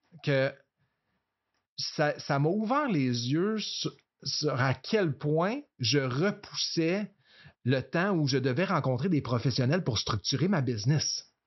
que ça, ça m'a ouvert les yeux sur, sur à quel point je repoussais le temps où je devais rencontrer des professionnels pour structurer ma business.